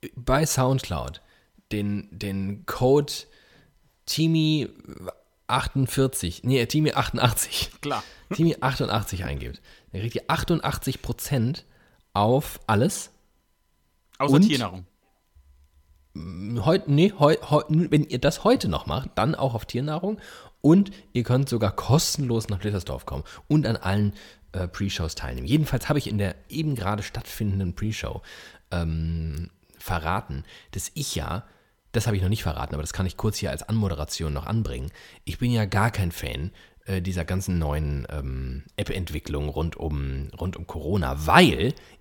bei Soundcloud den, den Code TIMI48, nee, TIMI88, klar, TIMI88, TIMI88 eingibt, dann kriegt ihr 88% auf alles. Außer Tiernahrung heute nee, heu, heu, Wenn ihr das heute noch macht, dann auch auf Tiernahrung und ihr könnt sogar kostenlos nach Blittersdorf kommen und an allen äh, Pre-Shows teilnehmen. Jedenfalls habe ich in der eben gerade stattfindenden Pre-Show ähm, verraten, dass ich ja, das habe ich noch nicht verraten, aber das kann ich kurz hier als Anmoderation noch anbringen, ich bin ja gar kein Fan... Dieser ganzen neuen ähm, App-Entwicklung rund um, rund um Corona, weil